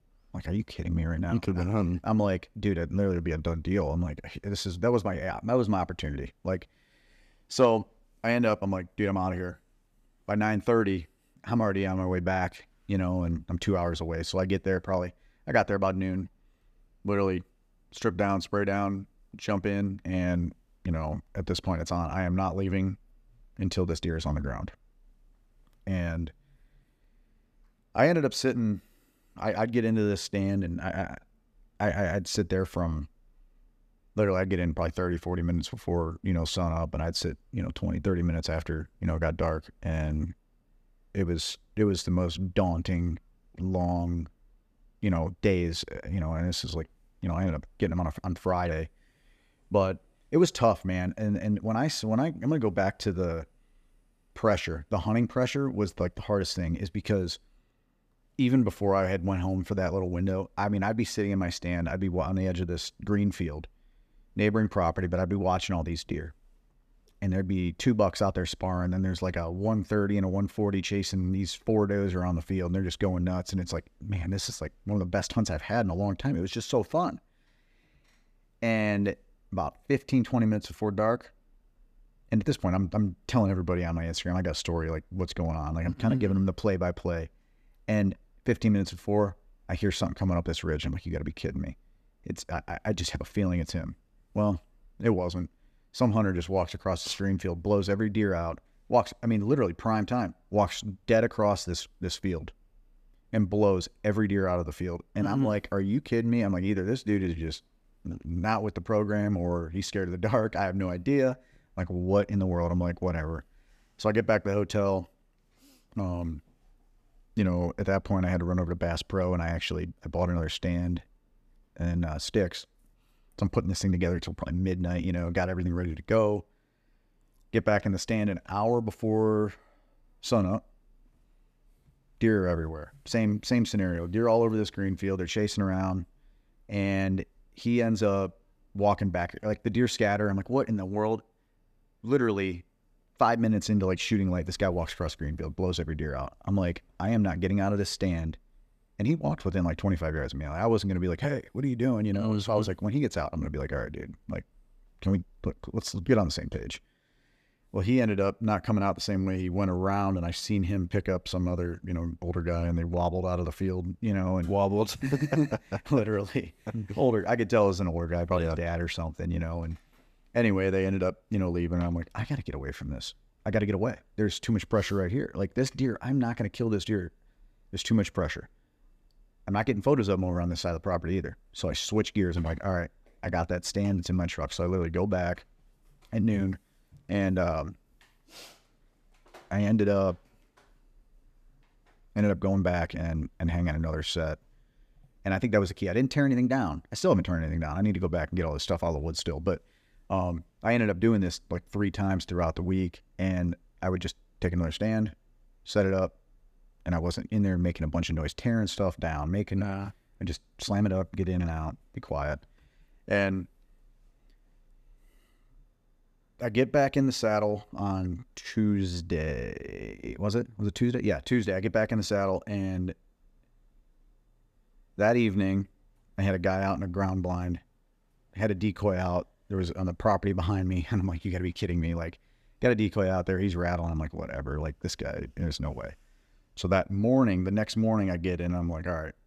like, are you kidding me right now? I'm, I'm like, dude, it literally would be a done deal. I'm like, this is that was my app yeah, that was my opportunity. Like, so I end up, I'm like, dude, I'm out of here. By 9 30, I'm already on my way back, you know, and I'm two hours away. So I get there probably I got there about noon, literally strip down, spray down, jump in, and you know, at this point it's on. I am not leaving until this deer is on the ground. And I ended up sitting I, I'd get into this stand and I, I I'd sit there from literally I'd get in probably 30 40 minutes before you know sun up and I'd sit you know 20 30 minutes after you know it got dark and it was it was the most daunting long you know days you know and this is like you know I ended up getting them on a, on Friday but it was tough man and and when I when I, I'm gonna go back to the pressure the hunting pressure was like the hardest thing is because even before i had went home for that little window i mean i'd be sitting in my stand i'd be on the edge of this green field neighboring property but i'd be watching all these deer and there'd be two bucks out there sparring and then there's like a 130 and a 140 chasing these four does around the field and they're just going nuts and it's like man this is like one of the best hunts i've had in a long time it was just so fun and about 15 20 minutes before dark and at this point I'm, I'm telling everybody on my instagram i got a story like what's going on like i'm kind of giving them the play-by-play and 15 minutes before i hear something coming up this ridge i'm like you gotta be kidding me it's I, I just have a feeling it's him well it wasn't some hunter just walks across the stream field blows every deer out walks i mean literally prime time walks dead across this this field and blows every deer out of the field and mm-hmm. i'm like are you kidding me i'm like either this dude is just not with the program or he's scared of the dark i have no idea like what in the world i'm like whatever so i get back to the hotel um you know at that point i had to run over to bass pro and i actually i bought another stand and uh, sticks so i'm putting this thing together until probably midnight you know got everything ready to go get back in the stand an hour before sun up deer are everywhere same same scenario deer all over this green field they're chasing around and he ends up walking back like the deer scatter i'm like what in the world literally five minutes into like shooting light, this guy walks across Greenfield, blows every deer out. I'm like, I am not getting out of this stand. And he walked within like 25 yards of me. I wasn't going to be like, Hey, what are you doing? You know, so I was like, when he gets out, I'm going to be like, all right, dude, like, can we put, let's get on the same page. Well, he ended up not coming out the same way he went around. And i seen him pick up some other, you know, older guy and they wobbled out of the field, you know, and wobbled literally older. I could tell as an older guy, probably a dad or something, you know, and, Anyway, they ended up, you know, leaving. I'm like, I got to get away from this. I got to get away. There's too much pressure right here. Like this deer, I'm not going to kill this deer. There's too much pressure. I'm not getting photos of them over on this side of the property either. So I switch gears. I'm like, all right, I got that stand. It's in my truck. So I literally go back at noon, and um, I ended up ended up going back and and hanging another set. And I think that was the key. I didn't tear anything down. I still haven't turned anything down. I need to go back and get all this stuff out of wood still, but. Um, I ended up doing this like three times throughout the week, and I would just take another stand, set it up, and I wasn't in there making a bunch of noise, tearing stuff down, making and nah. just slam it up, get in and out, be quiet. And I get back in the saddle on Tuesday. Was it? Was it Tuesday? Yeah, Tuesday. I get back in the saddle, and that evening I had a guy out in a ground blind, I had a decoy out. There was on the property behind me. And I'm like, you got to be kidding me. Like, got a decoy out there. He's rattling. I'm like, whatever. Like, this guy, there's no way. So that morning, the next morning, I get in. I'm like, all right,